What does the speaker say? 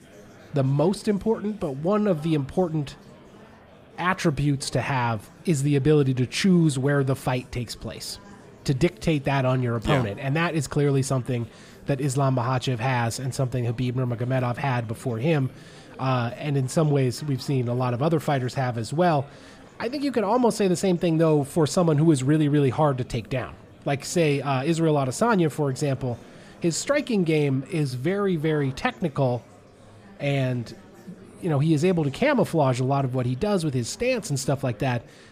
the most important, but one of the important attributes to have is the ability to choose where the fight takes place. To dictate that on your opponent. Yeah. And that is clearly something that Islam Mahachev has and something Habib Nurmagomedov had before him. Uh, And in some ways, we've seen a lot of other fighters have as well. I think you could almost say the same thing, though, for someone who is really, really hard to take down. Like, say, uh, Israel Adesanya, for example, his striking game is very, very technical. And, you know, he is able to camouflage a lot of what he does with his stance and stuff like that.